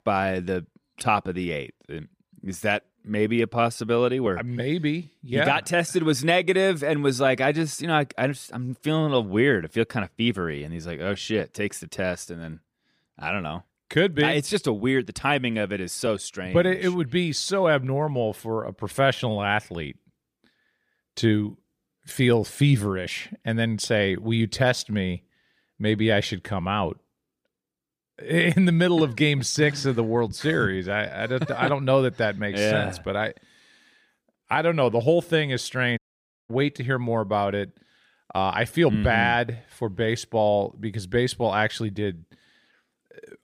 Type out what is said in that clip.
by the top of the eighth is that maybe a possibility where uh, maybe yeah he got tested was negative and was like I just you know I, I just I'm feeling a little weird I feel kind of fevery and he's like, oh shit takes the test and then I don't know could be I, it's just a weird the timing of it is so strange. but it, it would be so abnormal for a professional athlete to feel feverish and then say, will you test me maybe I should come out. In the middle of Game Six of the World Series, I I don't, I don't know that that makes yeah. sense, but I I don't know. The whole thing is strange. wait to hear more about it. Uh, I feel mm-hmm. bad for baseball because baseball actually did